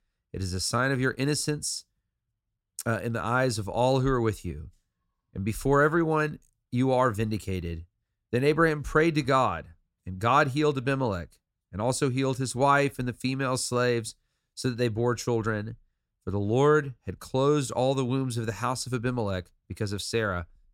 It is a sign of your innocence uh, in the eyes of all who are with you. And before everyone, you are vindicated. Then Abraham prayed to God, and God healed Abimelech, and also healed his wife and the female slaves, so that they bore children. For the Lord had closed all the wombs of the house of Abimelech because of Sarah,